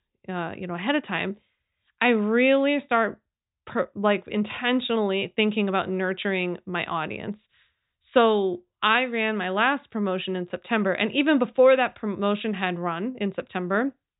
uh, you know ahead of time i really start per- like intentionally thinking about nurturing my audience so i ran my last promotion in september and even before that promotion had run in september